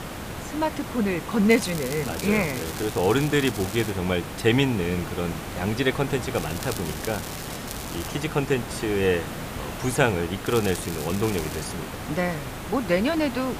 스마트폰을 건네주는 맞요 예. 예. 그래서 어른들이 보기에도 정말 재밌는 그런 양질의 콘텐츠가 많다 보니까 이 키즈 콘텐츠의 부상을 이끌어낼 수 있는 원동력이 됐습니다. 네, 뭐 내년에도